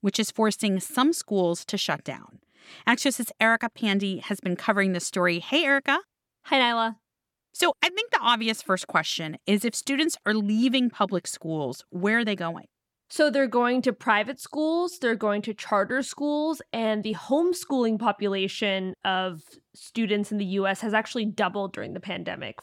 which is forcing some schools to shut down. Actress Erica Pandy has been covering the story. Hey Erica. Hi Nyla. So, I think the obvious first question is if students are leaving public schools, where are they going? So, they're going to private schools, they're going to charter schools, and the homeschooling population of students in the US has actually doubled during the pandemic